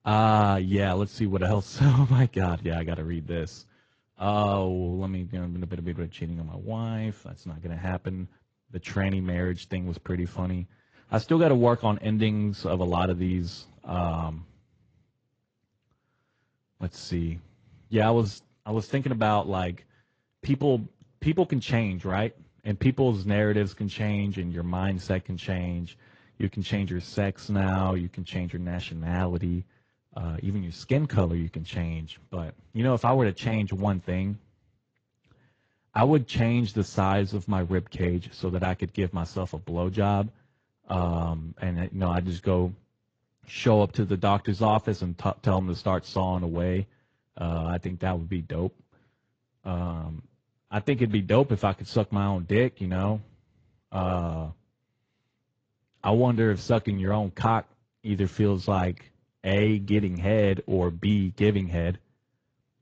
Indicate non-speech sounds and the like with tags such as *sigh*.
Uh yeah, let's see what else. *laughs* oh my god, yeah, I gotta read this. Oh, uh, well, let me i get a bit of of red cheating on my wife. That's not gonna happen. The tranny marriage thing was pretty funny. I still gotta work on endings of a lot of these. Um, let's see. Yeah, I was I was thinking about like people people can change, right? And people's narratives can change and your mindset can change. You can change your sex now, you can change your nationality. Uh, even your skin color you can change but you know if i were to change one thing i would change the size of my rib cage so that i could give myself a blow job um, and you know i just go show up to the doctor's office and t- tell him to start sawing away uh, i think that would be dope um, i think it'd be dope if i could suck my own dick you know uh, i wonder if sucking your own cock either feels like a, getting head, or B, giving head,